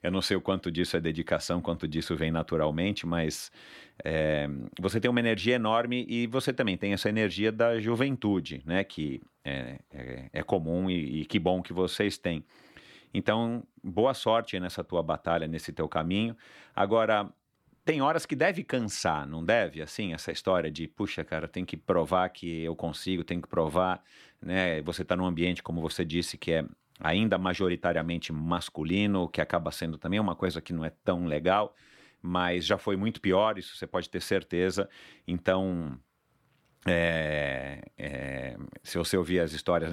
Eu não sei o quanto disso é dedicação, quanto disso vem naturalmente, mas é, você tem uma energia enorme e você também tem essa energia da juventude, né? Que é, é, é comum e, e que bom que vocês têm. Então, boa sorte nessa tua batalha, nesse teu caminho. Agora. Tem horas que deve cansar, não deve? Assim, essa história de, puxa, cara, tem que provar que eu consigo, tem que provar, né? Você tá num ambiente, como você disse, que é ainda majoritariamente masculino, que acaba sendo também uma coisa que não é tão legal, mas já foi muito pior, isso você pode ter certeza, então. É, é, se você ouvir as histórias